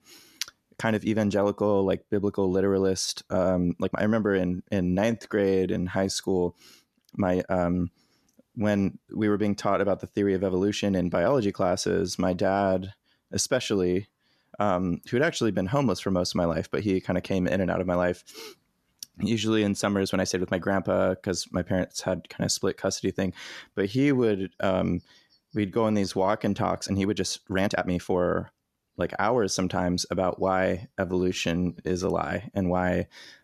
kind of evangelical, like biblical literalist. Um, like my, I remember in, in ninth grade in high school, my um, when we were being taught about the theory of evolution in biology classes, my dad, especially, um, who had actually been homeless for most of my life, but he kind of came in and out of my life usually in summers when i stayed with my grandpa because my parents had kind of split custody thing but he would um, we'd go on these walk and talks and he would just rant at me for like hours sometimes about why evolution is a lie and why